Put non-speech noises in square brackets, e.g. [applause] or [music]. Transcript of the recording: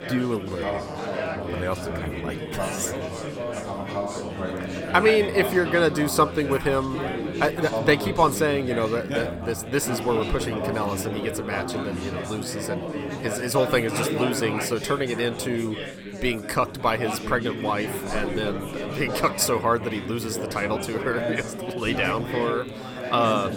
do a little, but I also kind of like this. [laughs] I mean, if you're gonna do something with him. I, they keep on saying, you know, that, that this this is where we're pushing Canellus and he gets a match, and then you know loses, and his his whole thing is just losing. So turning it into being cucked by his pregnant wife, and then being cucked so hard that he loses the title to her, he has to lay down for her.